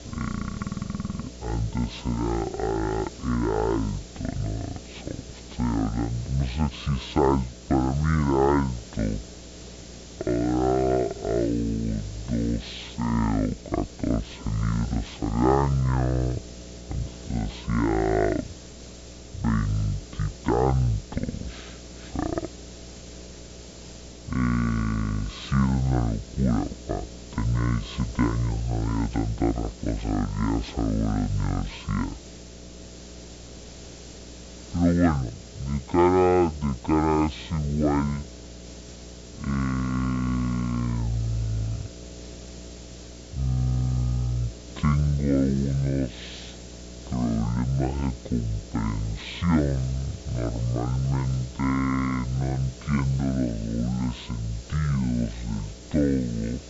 eh, antes era, era, era alto no so, estoy hablando no sé si es alt, para mí era alto ahora hago 12 o 14 libros al año antes hacía veintitantos o sea eh, sí era una locura bueno, tenía 17 años no había tanta responsabilidad salvo la universidad pero bueno, de cara de cara a eso igual, eh, tengo algunos problemas de comprensión. Normalmente no entiendo los dobles sentidos del todo.